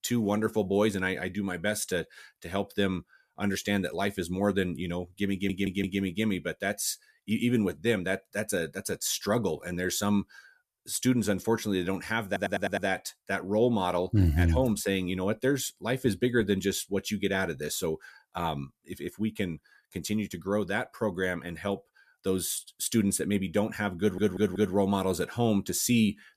two wonderful boys and I, I do my best to, to help them, understand that life is more than you know gimme gimme gimme but that's even with them that that's a that's a struggle and there's some students unfortunately they don't have that that role model mm-hmm. at home saying you know what there's life is bigger than just what you get out of this so um if, if we can continue to grow that program and help those students that maybe don't have good role models at home to see